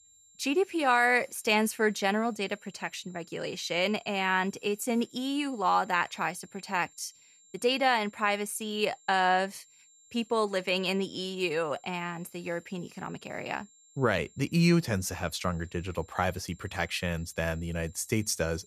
GDPR stands for General Data Protection Regulation, and it's an EU law that tries to protect the data and privacy of people living in the EU and the European Economic Area. Right. The EU tends to have stronger digital privacy protections than the United States does.